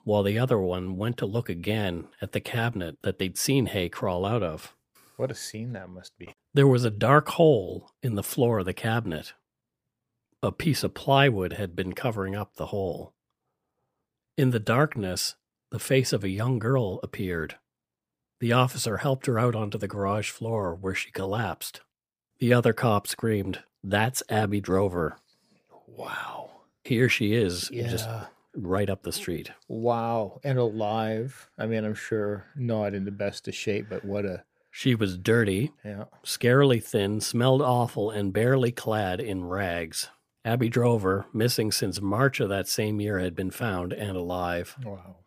while the other one went to look again at the cabinet that they'd seen Hay crawl out of. What a scene that must be! There was a dark hole in the floor of the cabinet. A piece of plywood had been covering up the hole. In the darkness, the face of a young girl appeared. The officer helped her out onto the garage floor where she collapsed. The other cop screamed, That's Abby Drover. Wow. Here she is, yeah. just right up the street. Wow. And alive. I mean, I'm sure not in the best of shape, but what a. She was dirty, yeah. scarily thin, smelled awful, and barely clad in rags. Abby Drover, missing since March of that same year, had been found and alive. Wow!